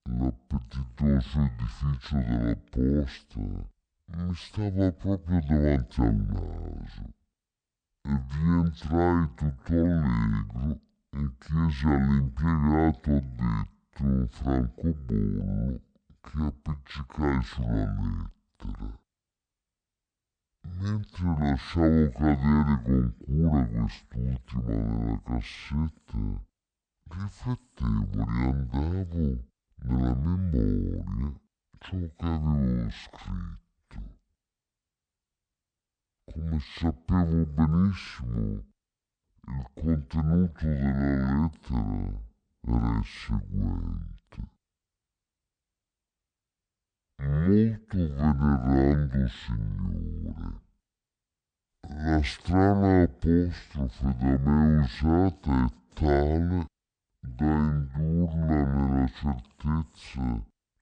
l'appetitoso edificio della posta mi stava proprio davanti al naso. Vi entrai tutto allegro e chiesi all'impiegato addetto un francobollo che appiccicai sulla lettera. Mentre lasciavo cadere con cura quest'ultima nella cassetta, riflettevo, riandavo nella memoria ciò che avevo scritto. Come sapevo benissimo, il contenuto della lettera era il seguente. Molto venerando Signore, la strana apostrofe da me usata è tale da indurla nella certezza